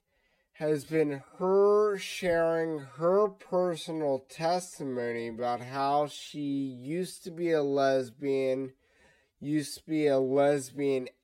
has been her sharing her personal testimony about how she used to be a lesbian used to be a lesbian